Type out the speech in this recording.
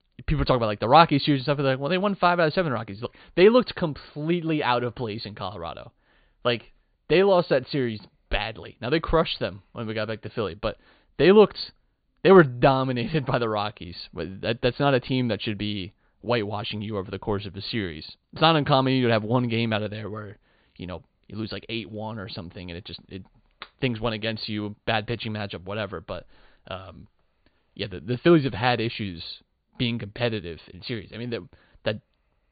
um, people talk about like the Rockies series and stuff. Like, well, they won five out of seven Rockies. Like, they looked completely out of place in Colorado. Like, they lost that series badly. Now they crushed them when we got back to Philly, but they looked, they were dominated by the Rockies. That, that's not a team that should be whitewashing you over the course of a series. It's not uncommon you'd have one game out of there where, you know. You lose like eight one or something and it just it things went against you, bad pitching matchup, whatever. But um yeah, the, the Phillies have had issues being competitive in series. I mean that that